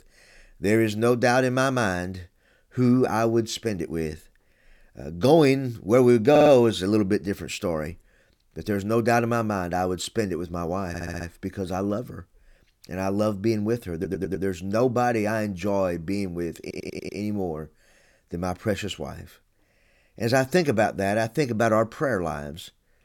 there is no doubt in my mind who i would spend it with. Uh, going where we would go is a little bit different story. but there's no doubt in my mind i would spend it with my wife because i love her. and i love being with her. there's nobody i enjoy being with anymore than my precious wife. as i think about that, i think about our prayer lives.